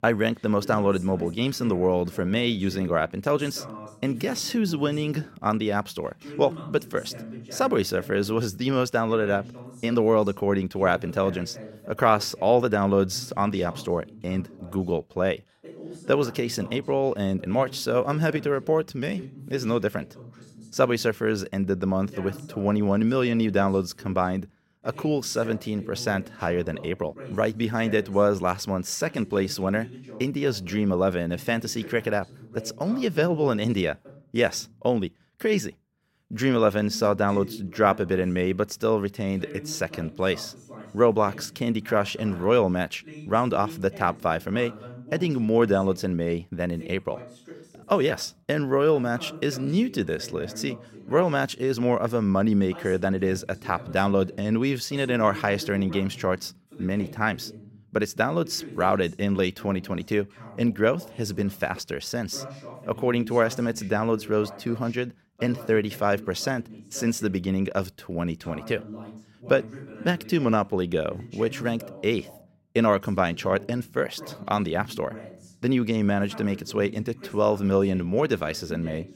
I ranked the most downloaded mobile games in the world for May using our app intelligence. And guess who's winning on the App Store? Well, but first, Subway Surfers was the most downloaded app in the world, according to our app intelligence, across all the downloads on the App Store and Google Play. That was the case in April and in March, so I'm happy to report May is no different. Subway Surfers ended the month with 21 million new downloads combined, a cool 17% higher than April. Right behind it was last month's second place winner, India's Dream 11, a fantasy cricket app. That's only available in India. Yes, only. Crazy. Dream Eleven saw downloads drop a bit in May, but still retained its second place. Roblox, Candy Crush, and Royal Match round off the top five for May, adding more downloads in May than in April. Oh, yes, and Royal Match is new to this list. See, Royal Match is more of a moneymaker than it is a top download, and we've seen it in our highest earning games charts many times. But its downloads sprouted in late 2022. And growth has been faster since. According to our estimates, downloads rose 235% since the beginning of 2022. But back to Monopoly Go, which ranked 8th in our combined chart and first on the App Store. The new game managed to make its way into 12 million more devices in May,